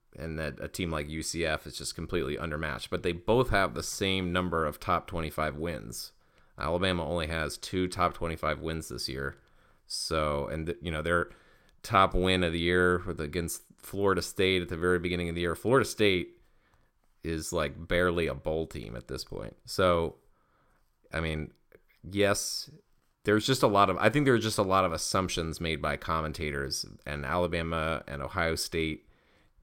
and that a team like UCF is just completely undermatched, but they both have the same number of top twenty-five wins. Alabama only has two top twenty-five wins this year, so and th- you know their top win of the year with against Florida State at the very beginning of the year. Florida State is like barely a bowl team at this point. So, I mean, yes. There's just a lot of, I think there's just a lot of assumptions made by commentators, and Alabama and Ohio State